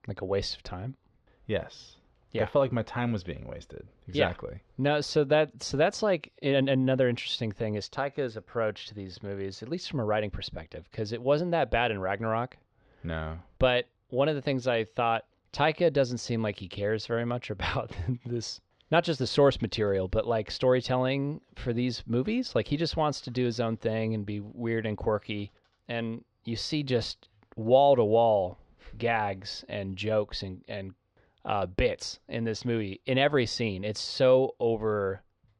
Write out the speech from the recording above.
like a waste of time. Yes, yeah, I felt like my time was being wasted. Exactly. Yeah. No, so that so that's like in, another interesting thing is Taika's approach to these movies, at least from a writing perspective, because it wasn't that bad in Ragnarok. No, but one of the things I thought Taika doesn't seem like he cares very much about this. Not just the source material, but like storytelling for these movies, like he just wants to do his own thing and be weird and quirky. And you see just wall to wall gags and jokes and and uh, bits in this movie in every scene. It's so